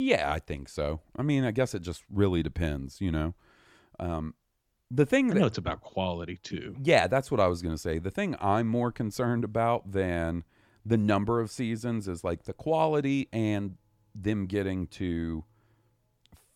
yeah i think so i mean i guess it just really depends you know um, the thing I know that, it's about quality too yeah that's what i was gonna say the thing i'm more concerned about than the number of seasons is like the quality and them getting to